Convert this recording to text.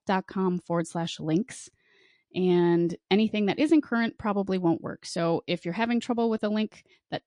forward slash links. And anything that isn't current probably won't work. So if you're having trouble with a link that